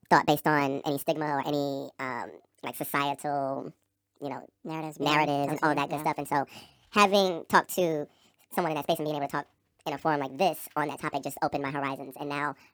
Thought based on any stigma or any um, like societal, you know, narratives, narratives, and you. all of that good yeah. stuff. And so, having talked to someone in that space and being able to talk in a forum like this on that topic just opened my horizons. And now,